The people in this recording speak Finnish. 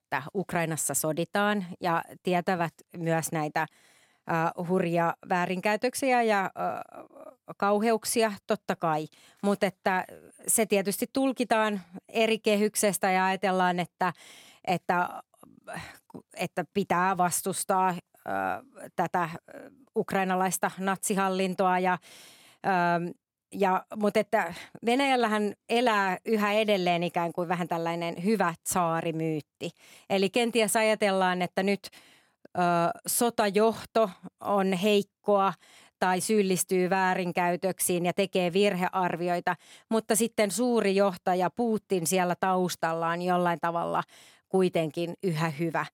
Ukrainassa soditaan ja tietävät myös näitä uh, hurja väärinkäytöksiä ja uh, kauheuksia totta kai. Mutta se tietysti tulkitaan eri kehyksestä ja ajatellaan, että, että, että pitää vastustaa uh, tätä ukrainalaista natsihallintoa. Ja, uh, ja, mutta että Venäjällähän elää yhä edelleen ikään kuin vähän tällainen hyvä saarimyytti. Eli kenties ajatellaan, että nyt ö, sotajohto on heikkoa tai syyllistyy väärinkäytöksiin ja tekee virhearvioita, mutta sitten suuri johtaja Putin siellä taustalla on jollain tavalla kuitenkin yhä hyvä.